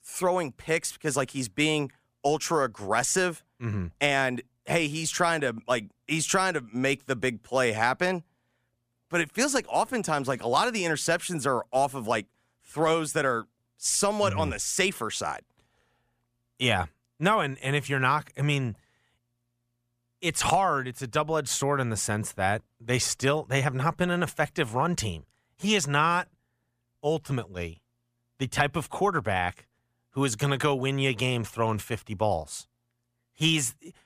throwing picks because like he's being ultra aggressive mm-hmm. and hey, he's trying to like he's trying to make the big play happen, but it feels like oftentimes like a lot of the interceptions are off of like throws that are somewhat no. on the safer side yeah no and, and if you're not i mean it's hard it's a double-edged sword in the sense that they still they have not been an effective run team he is not ultimately the type of quarterback who is going to go win you a game throwing 50 balls he's